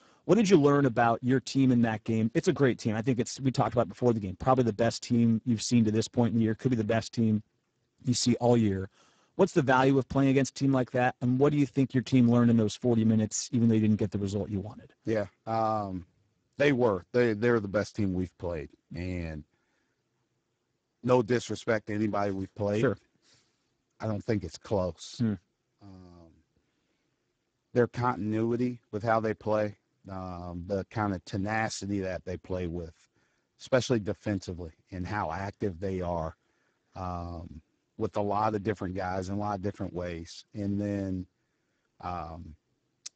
What did you learn about your team in that game? It's a great team. I think it's we talked about it before the game, probably the best team you've seen to this point in the year. Could be the best team you see all year. What's the value of playing against a team like that? And what do you think your team learned in those forty minutes, even though you didn't get the result you wanted? Yeah, um, they were they they're the best team we've played, and no disrespect to anybody we've played. Sure. I don't think it's close. Hmm. Um, their continuity with how they play. Um, the kind of tenacity that they play with especially defensively and how active they are um, with a lot of different guys in a lot of different ways and then um,